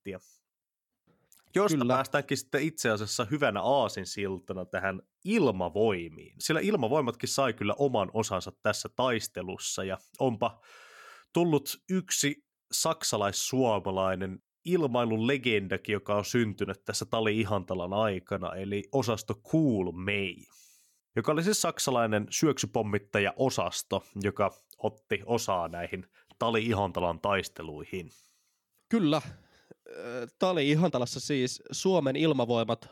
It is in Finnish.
Josta kyllä. päästäänkin sitten itse asiassa hyvänä aasinsiltana tähän ilmavoimiin, sillä ilmavoimatkin sai kyllä oman osansa tässä taistelussa ja onpa tullut yksi saksalais-suomalainen ilmailun legendakin, joka on syntynyt tässä tali aikana, eli osasto Cool May, joka oli se saksalainen syöksypommittaja-osasto, joka otti osaa näihin tali taisteluihin. Kyllä. Tämä oli ihan talassa siis. Suomen ilmavoimat